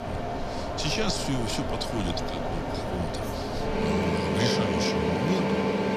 Сейчас все, все подходит как бы к какому-то там, решающему моменту.